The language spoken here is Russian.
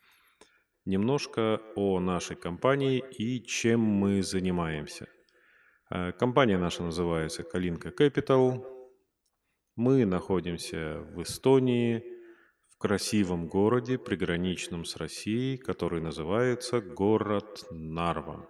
Немножко о нашей компании и чем мы занимаемся. Компания наша называется Калинка Капитал. Мы находимся в Эстонии. В красивом городе приграничном с Россией, который называется город Нарва.